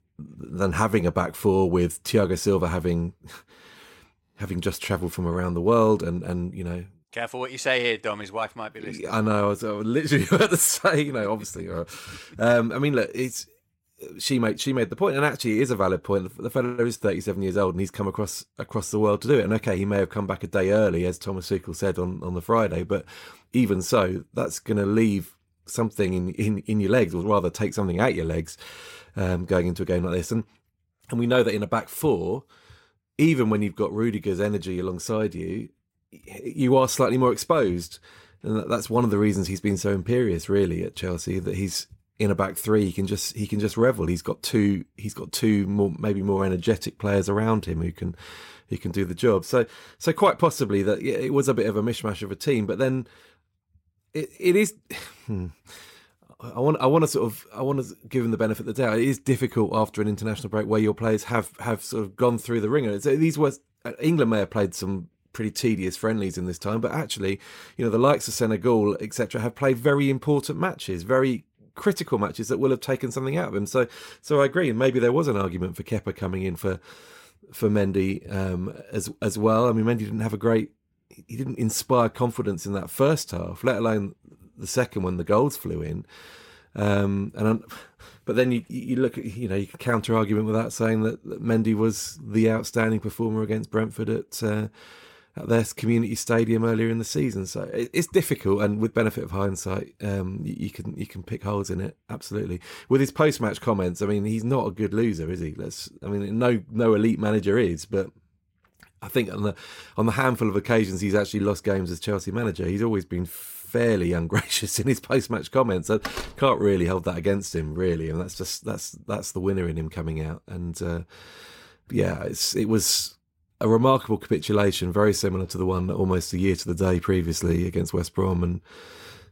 than having a back four with thiago silva having having just traveled from around the world and and you know careful what you say here Dom. His wife might be listening i know i was, I was literally about to say you know obviously a, um i mean look it's she made she made the point, and actually, it is a valid point. The fellow is thirty seven years old, and he's come across across the world to do it. And okay, he may have come back a day early, as Thomas Sutcliff said on, on the Friday. But even so, that's going to leave something in, in in your legs, or rather, take something out your legs, um, going into a game like this. And and we know that in a back four, even when you've got Rudiger's energy alongside you, you are slightly more exposed. And that's one of the reasons he's been so imperious, really, at Chelsea. That he's. In a back three, he can just he can just revel. He's got two he's got two more maybe more energetic players around him who can who can do the job. So so quite possibly that yeah, it was a bit of a mishmash of a team. But then it, it is I want I want to sort of I want to give him the benefit of the doubt. It is difficult after an international break where your players have have sort of gone through the ringer. So these were England may have played some pretty tedious friendlies in this time, but actually you know the likes of Senegal etc have played very important matches very. Critical matches that will have taken something out of him. So, so I agree. And Maybe there was an argument for Kepper coming in for for Mendy um, as as well. I mean, Mendy didn't have a great. He didn't inspire confidence in that first half, let alone the second when the goals flew in. Um, and I'm, but then you you look at you know you counter argument without saying that, that Mendy was the outstanding performer against Brentford at. Uh, at their community stadium earlier in the season, so it's difficult. And with benefit of hindsight, um, you, you can you can pick holes in it absolutely. With his post-match comments, I mean, he's not a good loser, is he? let I mean, no, no elite manager is. But I think on the on the handful of occasions he's actually lost games as Chelsea manager, he's always been fairly ungracious in his post-match comments. I can't really hold that against him, really. I and mean, that's just that's that's the winner in him coming out. And uh, yeah, it's it was. A remarkable capitulation, very similar to the one almost a year to the day previously against West Brom. And,